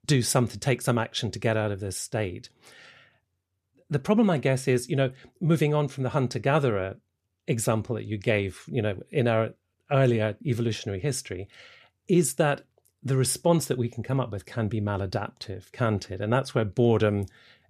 do something take some action to get out of this state The problem, I guess, is, you know, moving on from the hunter-gatherer example that you gave, you know, in our earlier evolutionary history, is that the response that we can come up with can be maladaptive, can't it? And that's where boredom